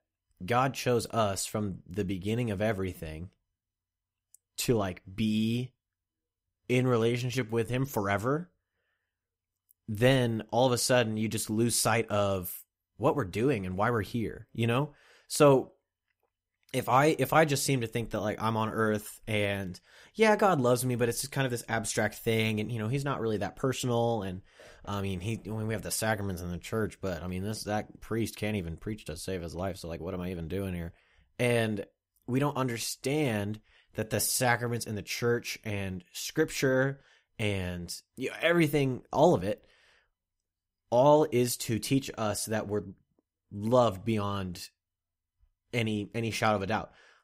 god chose us from the beginning of everything to like be in relationship with him forever then all of a sudden you just lose sight of what we're doing and why we're here you know so if I, if I just seem to think that like I'm on earth and yeah, God loves me, but it's just kind of this abstract thing. And you know, he's not really that personal. And I mean, he, when I mean, we have the sacraments in the church, but I mean, this, that priest can't even preach to save his life. So like, what am I even doing here? And we don't understand that the sacraments in the church and scripture and you know, everything, all of it, all is to teach us that we're loved beyond any any shot of a doubt,